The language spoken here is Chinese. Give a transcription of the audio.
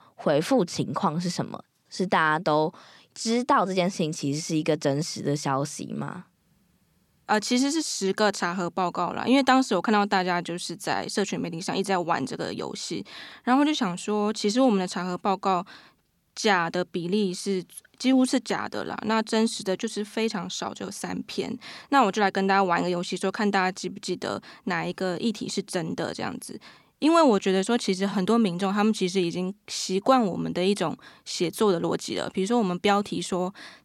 回复情况是什么？是大家都？知道这件事情其实是一个真实的消息吗？呃，其实是十个查核报告啦，因为当时我看到大家就是在社群媒体上一直在玩这个游戏，然后就想说，其实我们的查核报告假的比例是几乎是假的啦，那真实的就是非常少，只有三篇。那我就来跟大家玩一个游戏，说看大家记不记得哪一个议题是真的这样子。因为我觉得说，其实很多民众他们其实已经习惯我们的一种写作的逻辑了。比如说，我们标题说